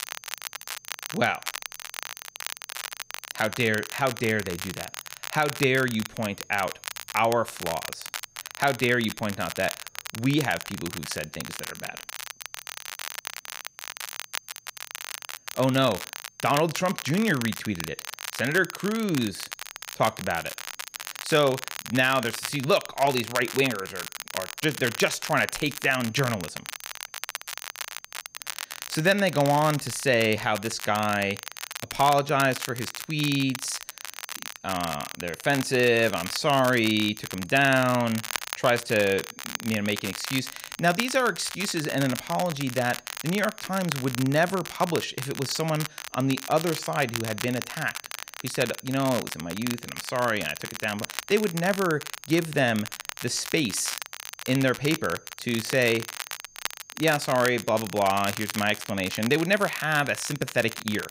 well, how dare, how dare they do that? How dare you point out our flaws? How dare you point out that we have people who've said things that are bad? Oh no, Donald Trump Jr. retweeted it, Senator Cruz talked about it so now there's to see look all these right-wingers are, are just, they're just trying to take down journalism so then they go on to say how this guy apologized for his tweets uh, they're offensive i'm sorry took them down tries to you know make an excuse now these are excuses and an apology that the new york times would never publish if it was someone on the other side who had been attacked who said, you know, it was in my youth, and I'm sorry, and I took it down. They would never give them the space in their paper to say, yeah, sorry, blah, blah, blah. Here's my explanation. They would never have a sympathetic ear